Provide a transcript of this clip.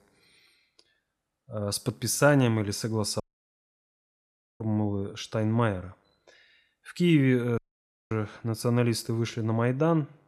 с подписанием или согласованием формулы Штайнмайера. В Киеве э, же националисты вышли на Майдан.